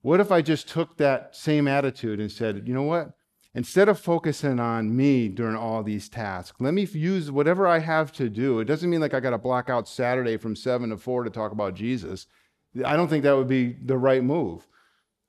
What if I just took that same attitude and said, you know what? Instead of focusing on me during all these tasks, let me use whatever I have to do. It doesn't mean like I got to block out Saturday from seven to four to talk about Jesus. I don't think that would be the right move.